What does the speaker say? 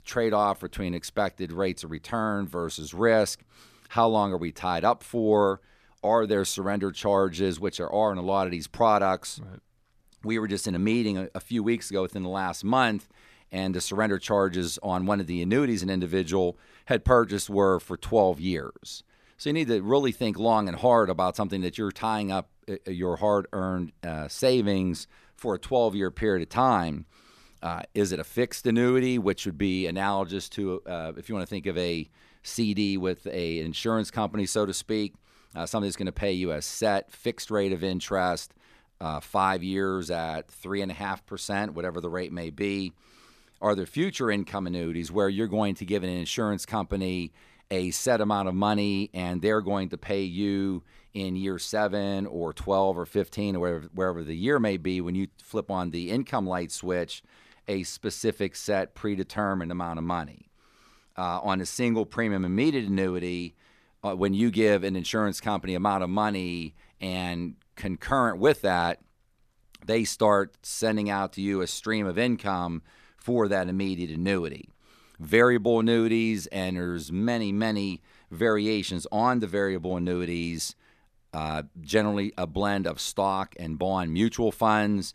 the trade-off between expected rates of return versus risk? How long are we tied up for? Are there surrender charges, which there are in a lot of these products? Right. We were just in a meeting a, a few weeks ago, within the last month, and the surrender charges on one of the annuities an individual had purchased were for 12 years. So you need to really think long and hard about something that you're tying up. Your hard earned uh, savings for a 12 year period of time. Uh, is it a fixed annuity, which would be analogous to uh, if you want to think of a CD with an insurance company, so to speak, uh, something that's going to pay you a set fixed rate of interest uh, five years at 3.5%, whatever the rate may be? Are there future income annuities where you're going to give an insurance company? a set amount of money and they're going to pay you in year seven or 12 or 15 or wherever the year may be when you flip on the income light switch a specific set predetermined amount of money uh, on a single premium immediate annuity uh, when you give an insurance company amount of money and concurrent with that they start sending out to you a stream of income for that immediate annuity Variable annuities, and there's many, many variations on the variable annuities. Uh, generally, a blend of stock and bond mutual funds.